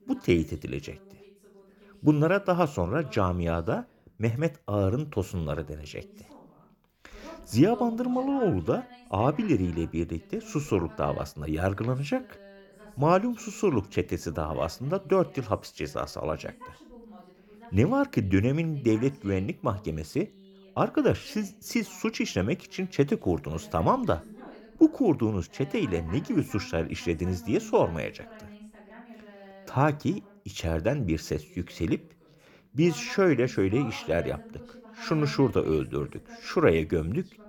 bu teyit edilecekti. Bunlara daha sonra camiada Mehmet Ağar'ın tosunları denecekti. Ziya Bandırmalıoğlu da abileriyle birlikte su davasında yargılanacak. Malum Susurluk çetesi davasında 4 yıl hapis cezası alacaktı. Ne var ki dönemin Devlet Güvenlik Mahkemesi, "Arkadaş siz, siz suç işlemek için çete kurdunuz, tamam da bu kurduğunuz çete ile ne gibi suçlar işlediniz?" diye sormayacaktı. Ta ki içerden bir ses yükselip "Biz şöyle şöyle işler yaptık." şunu şurada öldürdük şuraya gömdük